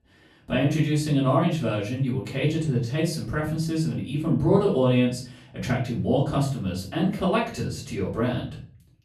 By introducing an orange version, you will cater to the tastes and preferences of an even broader audience, attracting more customers and collectors to your brand.